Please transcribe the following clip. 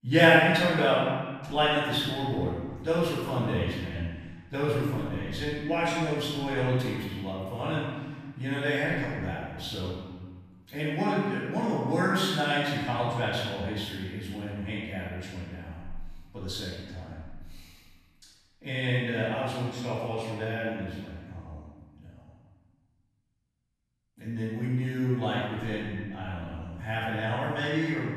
yeah, you talk about lighting up the scoreboard those were fun days man those were fun days and watching those loyola teams was a lot of fun and you know they had a couple battles so and what one of the worst nights in college basketball history is when hank gathers went down for the second time and uh, i was in wichita falls for that and it was like oh no and then we knew like within i don't know half an hour maybe or